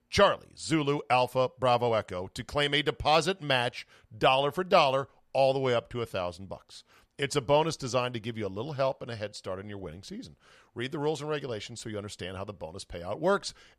Charlie, Zulu, Alpha, Bravo, Echo to claim a deposit match, dollar for dollar. All the way up to a thousand bucks. It's a bonus designed to give you a little help and a head start in your winning season. Read the rules and regulations so you understand how the bonus payout works,